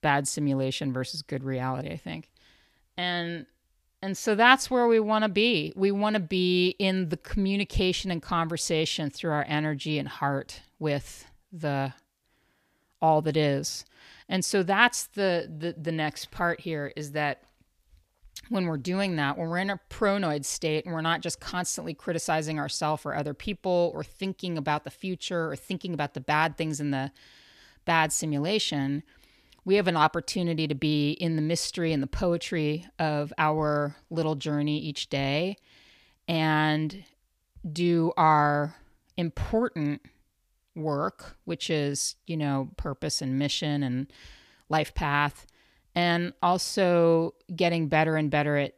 bad simulation versus good reality i think and and so that's where we want to be we want to be in the communication and conversation through our energy and heart with the all that is. And so that's the, the the next part here is that when we're doing that, when we're in a pronoid state and we're not just constantly criticizing ourselves or other people or thinking about the future or thinking about the bad things in the bad simulation, we have an opportunity to be in the mystery and the poetry of our little journey each day and do our important work which is you know purpose and mission and life path and also getting better and better at